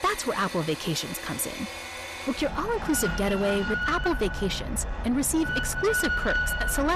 That's where Apple Vacations comes in. Book your all inclusive getaway with Apple Vacations and receive exclusive perks at